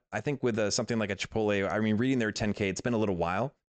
I think with a, something like a Chipotle, I mean reading their 10-K it's been a little while,